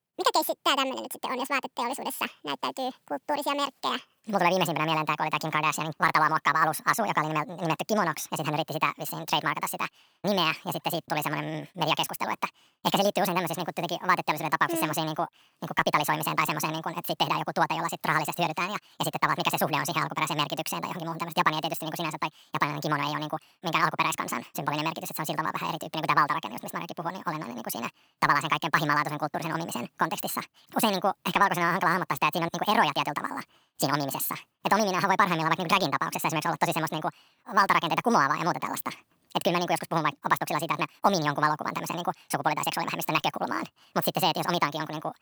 Mikä keissi tämä tämmöinen nyt sitten on, jos vaateteollisuudessa näyttäytyy kulttuurisia merkkejä? Mulla tulee viimeisimpänä mieleen tämä, kun oli tämä Kim Kardashianin vartaloa muokkaava alusasu, joka oli nimetty Kimonox Ja sitten hän yritti sitä vissiin trademarkata sitä nimeä. Ja sitten siitä tuli semmoinen mediakeskustelu, että ehkä se liittyy usein tämmöisissä niin vaateteollisuuden tapauksissa mm. semmoisiin... Niin Niinku kapitalisoimiseen tai semmoiseen, niin että siitä tehdään joku tuote, jolla sitten rahallisesti hyödytään ja, ja, sitten tavallaan, mikä se suhde on siihen alkuperäiseen merkitykseen tai johonkin muuhun tämmöiseen. Japani ei tietysti niinku sinänsä tai japanilainen kimono ei ole niinku, minkään alkuperäiskansan symbolinen merkitys, että se on siltä vaan vähän erityyppinen kuin tämä valtarakenne, just mistä Marjakin puhui, niin olennainen niinku siinä tavallaan sen kaikkein pahimmanlaatuisen kulttuurisen omimisen kontekstissa. Usein niin kuin, ehkä valkoisena on hankala hahmottaa sitä, että siinä on niin kuin, eroja tietyllä tavalla siinä omimisessa. Että voi parhaimmillaan vaikka niin kuin dragin tapauksessa esimerkiksi olla tosi semmoista niin kuin, valtarakenteita kumoavaa ja muuta tällaista. Että kyllä mä niin kuin, joskus puhun vaikka opastuksilla siitä, että mä omin jonkun valokuvan tämmöiseen niin sukupuolitaiseksuaalivähemmistön näkökulmaan. Mutta sitten se, että jos omitaankin jonkun niinku